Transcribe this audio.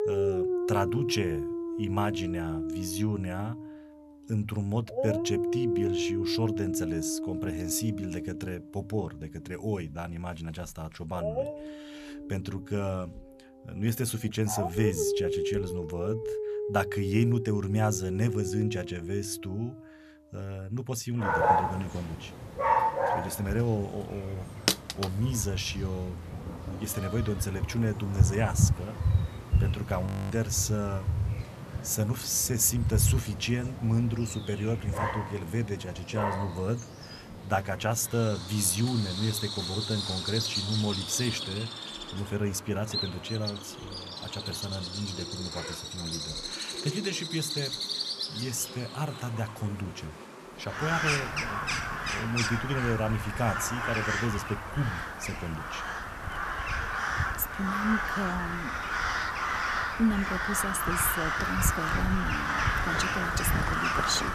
traduce imaginea, viziunea într-un mod perceptibil și ușor de înțeles, comprehensibil de către popor, de către oi, da? în imaginea aceasta a ciobanului. Pentru că nu este suficient să vezi ceea ce ceilalți nu văd, dacă ei nu te urmează nevăzând ceea ce vezi tu, nu poți fi un lider, pentru că nu-i conduci. Și aici este mereu o, o, o, o miză și o, o, este nevoie de o înțelepciune dumnezeiască, pentru ca un lider să să nu se simtă suficient mândru, superior prin faptul că el vede ceea ce ceilalți nu văd, dacă această viziune nu este coborută în concret și nu mă lipsește, nu oferă inspirație pentru ceilalți, acea persoană nici de cum nu poate să fie un lider. Deci leadership este, este arta de a conduce și apoi are o multitudine de ramificații care vorbesc despre cum se conduci. Spuneam că ne-am propus astăzi să transferăm conceptul acesta de